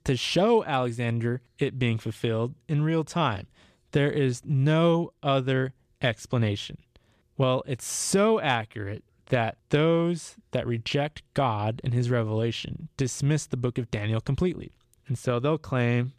to show Alexander it being fulfilled in real time. There is no other explanation. Well, it's so accurate. That those that reject God and his revelation dismiss the book of Daniel completely. And so they'll claim